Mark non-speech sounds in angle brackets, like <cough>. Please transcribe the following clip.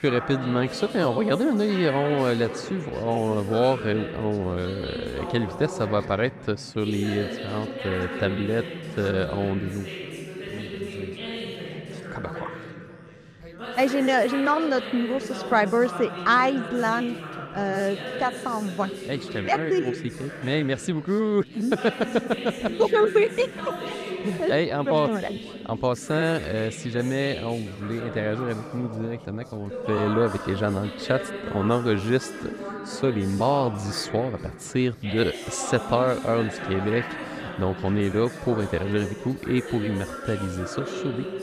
rapidement que ça, mais on va regarder un oeil, on, là-dessus, voir on, à on, on, on, euh, quelle vitesse ça va apparaître sur les différentes euh, tablettes euh, on, de nos magasins. Comme quoi. Hey, j'ai le nom de notre nouveau subscriber, c'est Island420. Euh, hey, je t'aime bien, oh, c'est trop Mais hey, merci beaucoup. Oui. <laughs> oui. Hey, en passant, euh, si jamais on voulait interagir avec nous directement, comme on le fait là avec les gens dans le chat, on enregistre ça les mardis soirs à partir de 7h heure du Québec. Donc, on est là pour interagir avec vous et pour immortaliser ça sur des